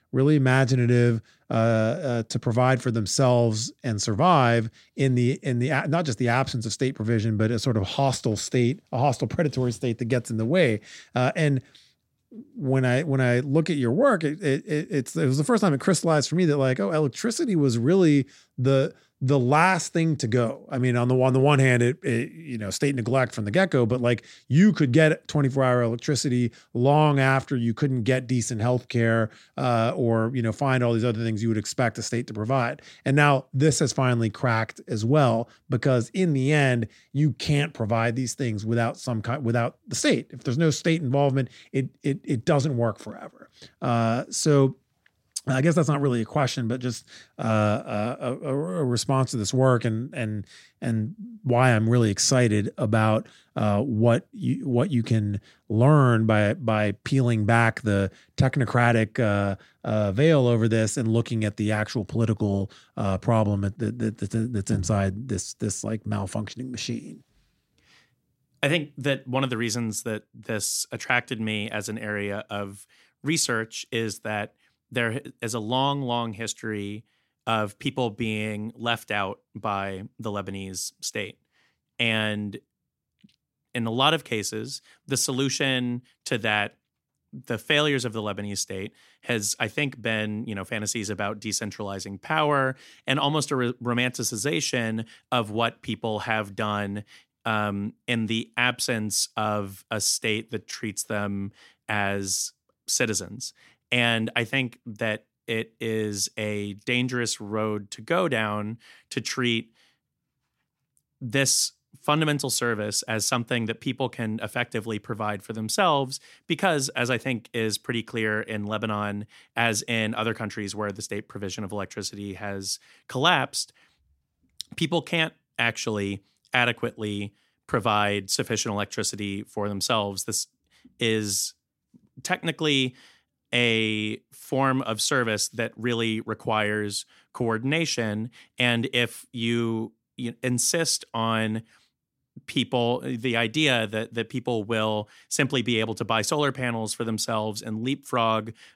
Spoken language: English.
really imaginative uh, uh, to provide for themselves and survive in the, in the, not just the absence of state provision, but a sort of hostile state, a hostile predatory state that gets in the way. Uh, and, when i when i look at your work it, it, it it's it was the first time it crystallized for me that like oh electricity was really the the last thing to go. I mean, on the on the one hand, it, it you know state neglect from the get go, but like you could get twenty four hour electricity long after you couldn't get decent healthcare uh, or you know find all these other things you would expect a state to provide. And now this has finally cracked as well because in the end, you can't provide these things without some kind, without the state. If there's no state involvement, it it it doesn't work forever. Uh, so. I guess that's not really a question, but just uh, a, a response to this work and and and why I'm really excited about uh, what you, what you can learn by by peeling back the technocratic uh, uh, veil over this and looking at the actual political uh, problem that that that's inside this this like malfunctioning machine. I think that one of the reasons that this attracted me as an area of research is that there is a long long history of people being left out by the lebanese state and in a lot of cases the solution to that the failures of the lebanese state has i think been you know fantasies about decentralizing power and almost a re- romanticization of what people have done um, in the absence of a state that treats them as citizens and I think that it is a dangerous road to go down to treat this fundamental service as something that people can effectively provide for themselves. Because, as I think is pretty clear in Lebanon, as in other countries where the state provision of electricity has collapsed, people can't actually adequately provide sufficient electricity for themselves. This is technically. A form of service that really requires coordination. And if you, you insist on people the idea that that people will simply be able to buy solar panels for themselves and leapfrog